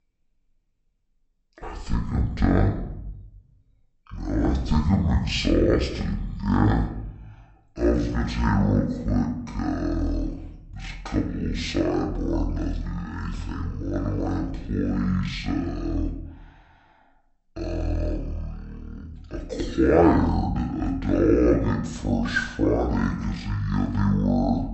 I think I'm done, really? I think I'm exhausted, yeah, I was going to tell you real quick, uh there's a couple of sidebars, nothing to do with anything. One of my employees uh um acquired a dog at first Friday because you know they were